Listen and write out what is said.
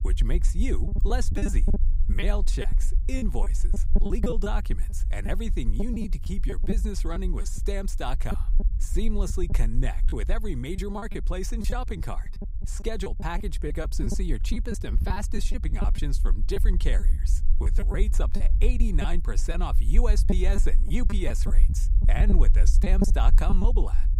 which makes you less busy Mail checks, invoices, legal documents, and everything you need to keep your business running with Stamps.com. Seamlessly connect with every major marketplace and shopping cart. Schedule package pickups and see your cheapest and fastest shipping options from different carriers. With rates up to 89% off USPS and UPS rates. And with the Stamps.com mobile app,